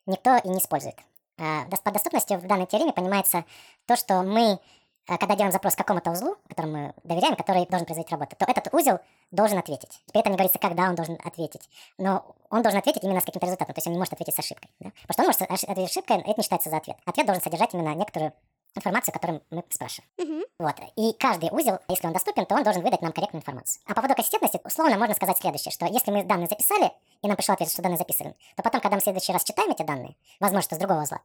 никто и не использует. Под доступностью в данной теореме понимается то, что мы, когда делаем запрос к какому-то узлу, которому мы доверяем, который должен производить работу, то этот узел должен ответить. Теперь это не говорится, когда он должен ответить, но он должен ответить именно с каким-то результатом то есть он не может ответить с ошибкой. Да? Потому что он может ответить ошибкой, но это не считается за ответ. Ответ должен содержать именно некоторую информацию, которую мы спрашиваем. Uh-huh. Вот и каждый узел, если он доступен, то он должен выдать нам корректную информацию. А по поводу консистентности условно можно сказать следующее, что если мы данные записали и нам пришло ответ, что данные записаны, то потом, когда мы в следующий раз читаем эти данные, возможно, что с другого узла,